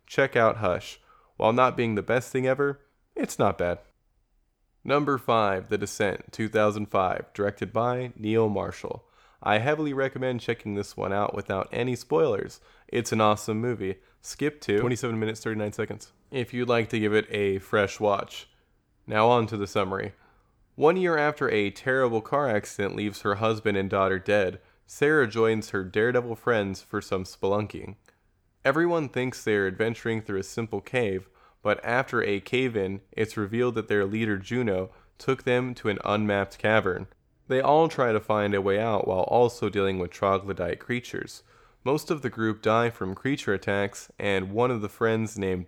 Check out Hush. While not being the best thing ever, it's not bad. Number 5, The Descent, 2005, directed by Neil Marshall. I heavily recommend checking this one out without any spoilers. It's an awesome movie. Skip to 27 minutes 39 seconds if you'd like to give it a fresh watch. Now on to the summary. One year after a terrible car accident leaves her husband and daughter dead, Sarah joins her daredevil friends for some spelunking. Everyone thinks they are adventuring through a simple cave, but after a cave in, it's revealed that their leader, Juno, took them to an unmapped cavern. They all try to find a way out while also dealing with troglodyte creatures. Most of the group die from creature attacks, and one of the friends named